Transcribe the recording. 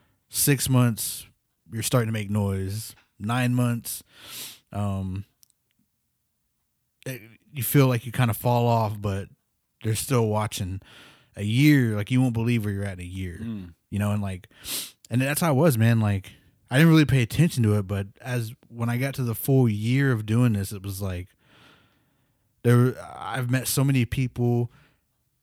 six months you're starting to make noise nine months um it, you feel like you kind of fall off but they're still watching a year like you won't believe where you're at in a year mm. you know and like and that's how it was man like i didn't really pay attention to it but as when i got to the full year of doing this it was like there i've met so many